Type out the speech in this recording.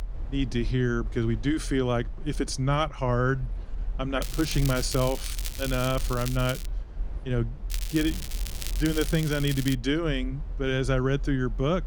need to hear because we do feel like if it's not hard i'm not pushing myself enough or i'm not you know getting doing the things i need to be doing but as i read through your book